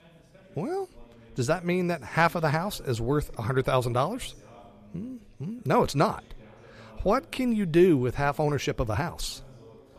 Well, does that mean that half of the house is worth a hundred thousand dollars? No, it's not. What can you do with half ownership of a house?